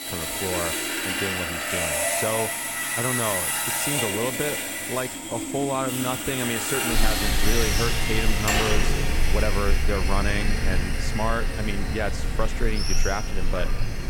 from the floor and doing what he's doing. So I don't know. It seems a little bit like a whole lot of nothing. I mean, it certainly hasn't really hurt Tatum's numbers. Whatever they're running and smart. I mean, yeah, it's frustrating if you drafted him, but